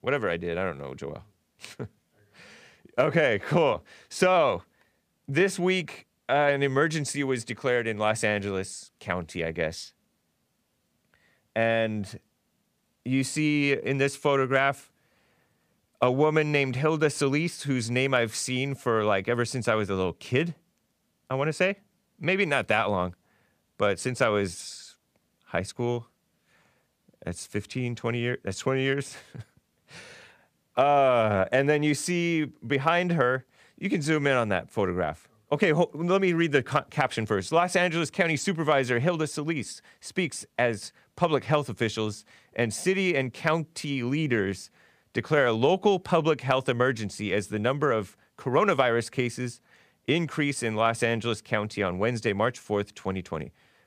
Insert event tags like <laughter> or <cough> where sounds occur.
whatever i did i don't know joel <laughs> okay cool so this week uh, an emergency was declared in los angeles county i guess and you see in this photograph a woman named hilda Solis, whose name i've seen for like ever since i was a little kid i want to say maybe not that long but since i was high school that's 15 20 years that's 20 years <laughs> Uh, and then you see behind her, you can zoom in on that photograph. Okay, hold, let me read the ca- caption first. Los Angeles County Supervisor Hilda Solis speaks as public health officials and city and county leaders declare a local public health emergency as the number of coronavirus cases increase in Los Angeles County on Wednesday, March 4th, 2020.